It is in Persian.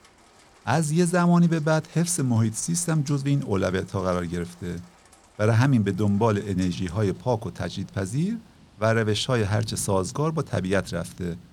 از یه زمانی به بعد حفظ محیط سیستم جزو این اولویت ها قرار گرفته. برای همین به دنبال انرژی های پاک و تجدیدپذیر، و روش های هرچه سازگار با طبیعت رفته